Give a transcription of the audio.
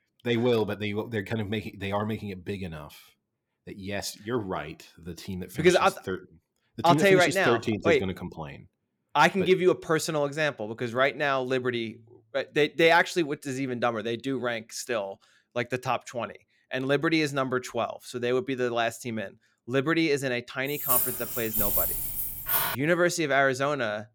I, they will but they they're kind of making they are making it big enough that yes you're right the team that finishes because th- thir- the team i'll that tell finishes you right now is going to complain I can but. give you a personal example because right now Liberty, they, they actually, which is even dumber, they do rank still like the top 20. And Liberty is number twelve. So they would be the last team in. Liberty is in a tiny conference that plays nobody. University of Arizona